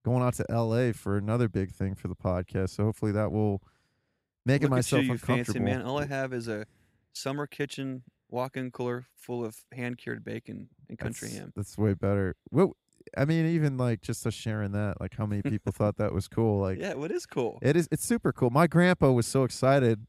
Going out to LA for another big thing for the podcast, so hopefully that will make Look it myself. At you, uncomfortable. You fancy man. All I have is a summer kitchen walk-in cooler full of hand cured bacon and that's, country ham. That's way better. Well, I mean, even like just us sharing that, like how many people thought that was cool. Like, yeah, what well, is cool? It is. It's super cool. My grandpa was so excited,